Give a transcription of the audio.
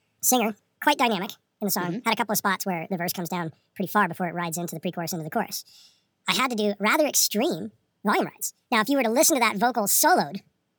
Singer, quite dynamic in the song, mm-hmm. had a couple of spots where the verse comes down pretty far before it rides into the pre chorus, into the chorus. I had to do rather extreme volume rides. Now, if you were to listen to that vocal soloed,